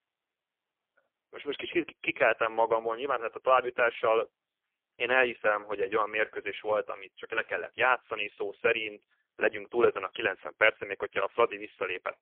most, most kicsit kikeltem magamból nyilván, tehát a továbbítással én elhiszem, hogy egy olyan mérkőzés volt, amit csak le kellett játszani szó szerint, legyünk túl ezen a 90 percen, még hogyha a Fladi